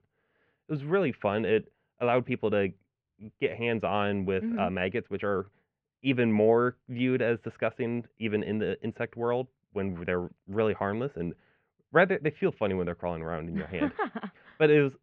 It was really fun. It allowed people to get hands on with mm-hmm. uh, maggots, which are even more viewed as disgusting, even in the insect world, when they're really harmless and. Rather, they feel funny when they're crawling around in your hand. but it was